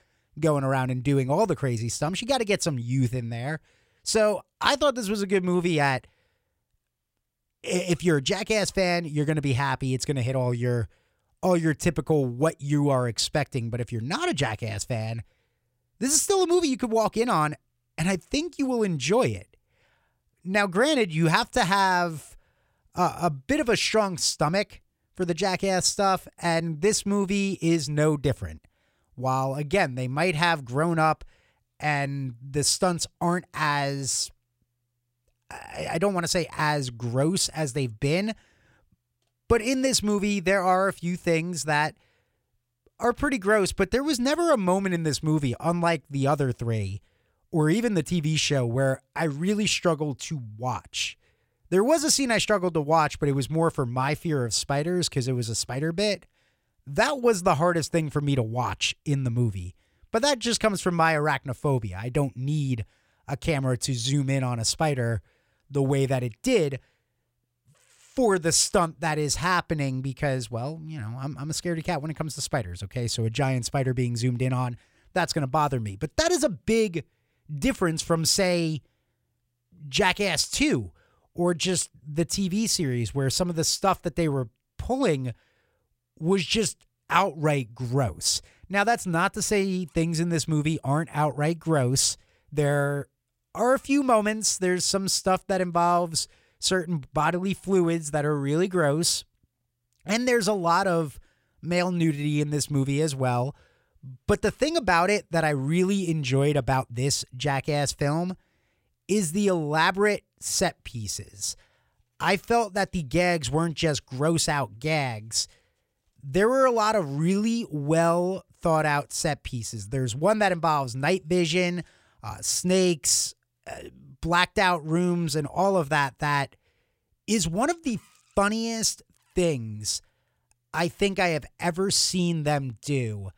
going around and doing all the crazy stuff she got to get some youth in there so i thought this was a good movie at if you're a jackass fan you're going to be happy it's going to hit all your all your typical what you are expecting but if you're not a jackass fan this is still a movie you could walk in on and i think you will enjoy it now granted you have to have a, a bit of a strong stomach for the jackass stuff and this movie is no different while again, they might have grown up and the stunts aren't as, I don't want to say as gross as they've been, but in this movie, there are a few things that are pretty gross. But there was never a moment in this movie, unlike the other three or even the TV show, where I really struggled to watch. There was a scene I struggled to watch, but it was more for my fear of spiders because it was a spider bit. That was the hardest thing for me to watch in the movie. But that just comes from my arachnophobia. I don't need a camera to zoom in on a spider the way that it did for the stunt that is happening because well, you know, I'm I'm a scaredy cat when it comes to spiders, okay? So a giant spider being zoomed in on, that's going to bother me. But that is a big difference from say Jackass 2 or just the TV series where some of the stuff that they were pulling was just outright gross. Now, that's not to say things in this movie aren't outright gross. There are a few moments. There's some stuff that involves certain bodily fluids that are really gross. And there's a lot of male nudity in this movie as well. But the thing about it that I really enjoyed about this jackass film is the elaborate set pieces. I felt that the gags weren't just gross out gags there were a lot of really well thought out set pieces there's one that involves night vision uh, snakes uh, blacked out rooms and all of that that is one of the funniest things i think i have ever seen them do